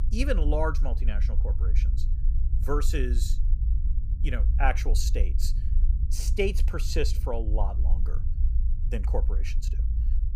even large multinational corporations versus you know actual states, states persist for a lot longer than corporations do.